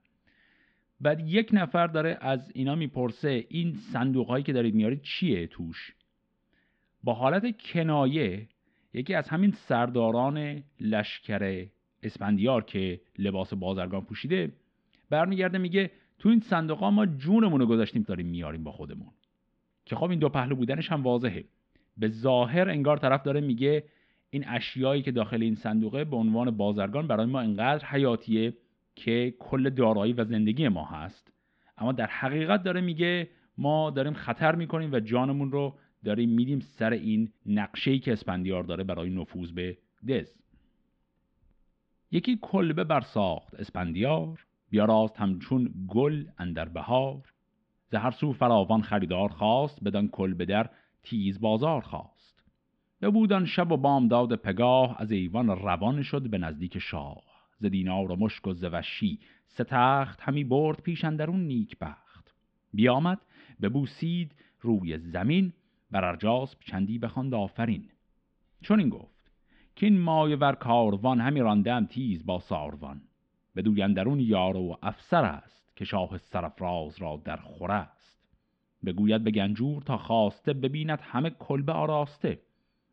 بعد یک نفر داره از اینا میپرسه این صندوق که دارید میارید چیه توش با حالت کنایه یکی از همین سرداران لشکر اسپندیار که لباس بازرگان پوشیده برمیگرده میگه تو این صندوق ها ما جونمون رو گذاشتیم داریم میاریم با خودمون که خب این دو پهلو بودنش هم واضحه به ظاهر انگار طرف داره میگه این اشیایی که داخل این صندوقه به عنوان بازرگان برای ما انقدر حیاتیه که کل دارایی و زندگی ما هست اما در حقیقت داره میگه ما داریم خطر میکنیم و جانمون رو داریم میدیم سر این نقشه‌ای که اسپندیار داره برای نفوذ به دز یکی کلبه بر ساخت اسپندیار بیا راست همچون گل اندر بهار زهر سو فراوان خریدار خواست بدان کلبه در تیز بازار خواست به بودن شب و بام داد پگاه از ایوان روان شد به نزدیک شاه ز دینار و مشک و زوشی ستخت همی برد پیش اندرون نیک بخت بیامد به بوسید روی زمین بر ارجاسب چندی بخوند آفرین چون این گفت که این مای ور کاروان همی رانده تیز با ساروان به دوی یار و افسر است که شاه سرفراز را در خوره است بگوید به گنجور تا خواسته ببیند همه کلبه آراسته